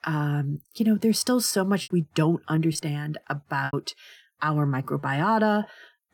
um you know there's still so much we don't understand about our microbiota